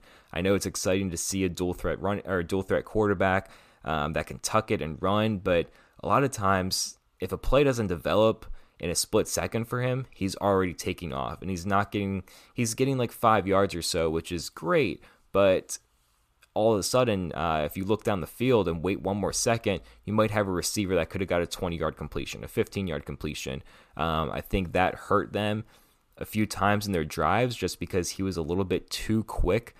I know it's exciting to see a dual threat run or a dual threat quarterback um, that can tuck it and run, but A lot of times, if a play doesn't develop in a split second for him, he's already taking off and he's not getting, he's getting like five yards or so, which is great. But all of a sudden, uh, if you look down the field and wait one more second, you might have a receiver that could have got a 20 yard completion, a 15 yard completion. Um, I think that hurt them a few times in their drives just because he was a little bit too quick